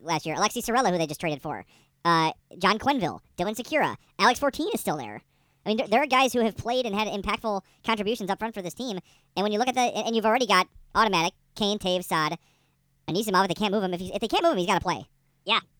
last year. Alexi Sorella, who they just traded for. Uh, John Quenville. Dylan Secura. Alex 14 is still there. I mean, there are guys who have played and had impactful contributions up front for this team. And when you look at the, and you've already got Automatic, Kane, Tave, Saad, Anisimov, if they can't move him, if he's, if they can't move him, he's got to play. Yeah.